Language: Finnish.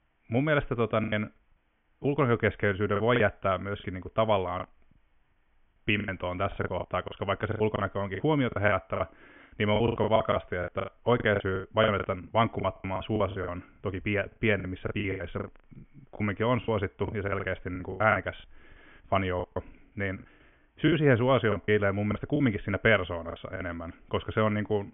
mun mielestä tota, niin ulkonäkökeskeisyyden voi jättää myöskin niin kuin tavallaan pimentoon tässä kohtaa, koska vaikka se ulkonäkö onkin huomiota herättävä, niin mä uskon vakaasti, että oikein syy vajoneetan vankkumattomaan suosioon, toki pie- pienemmissä piireissä, mutta kumminkin on suosittu ja selkeästi niin äänekäs fanijoukko, niin syy siihen suosioon piilee mun mielestä kumminkin siinä persoonassa enemmän, koska se on niin kuin,